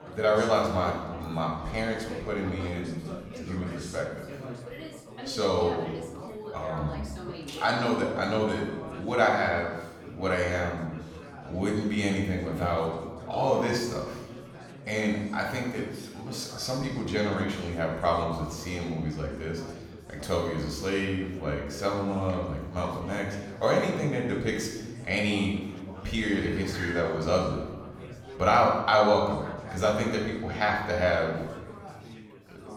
that I realized my my parents were putting me in to give me perspective. So, um, I know that I know that what I have. What I am wouldn't be anything without all of this stuff, and I think that some, some people generationally have problems with seeing movies like this, like Twelve Years a Slave, like Selma, like Malcolm X, or anything that depicts any period of history that was ugly. But I I welcome it because I think that people have to have